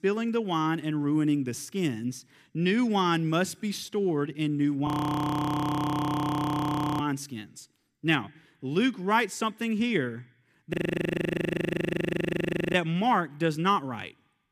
the wine and ruining the skins. New wine must be stored in new wineskins. Now, Luke writes something here that Mark does not write.